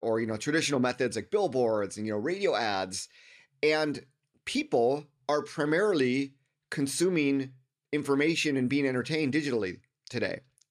or you know traditional methods like billboards and you know radio ads and people are primarily consuming information and being entertained digitally today